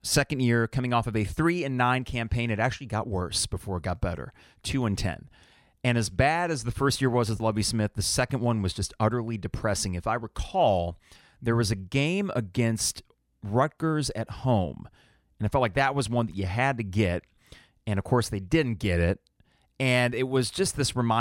second year coming off of a three and nine campaign. It actually got worse before it got better. Two and ten. And as bad as the first year was with Lovey Smith, the second one was just utterly depressing. If I recall, there was a game against Rutgers at home. And it felt like that was one that you had to get. And of course they didn't get it. And it was just this